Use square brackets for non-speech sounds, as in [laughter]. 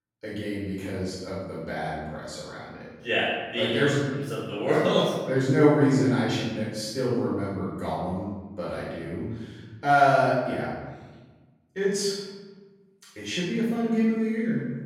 A game because of the bad press around it. Yeah, the like there's of the world. [laughs] there's no reason I should n- still remember Gollum, but I do. Uh, Yeah, it's it should be a fun game of the year.